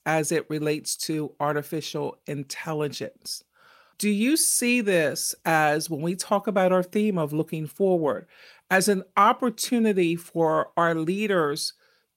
as it relates to artificial intelligence. Do you see this as, when we talk about our theme of looking forward, as an opportunity for our leaders?